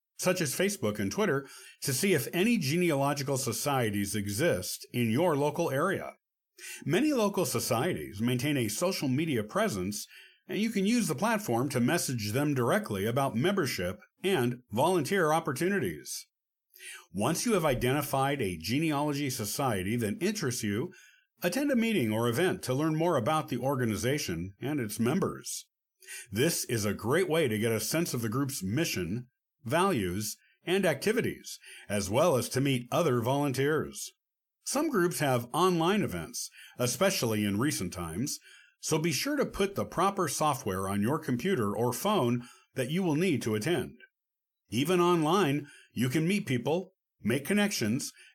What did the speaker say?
Such as Facebook and Twitter to see if any genealogical societies exist in your local area. Many local societies maintain a social media presence and you can use the platform to message them directly about membership and volunteer opportunities. Once you have identified a genealogy society that interests you, attend a meeting or event to learn more about the organization and its members. This is a great way to get a sense of the group's mission values and activities, as well as to meet other volunteers. Some groups have online events, especially in recent times, so be sure to put the proper software on your computer or phone that you will need to attend. Even online, you can meet people, make connections,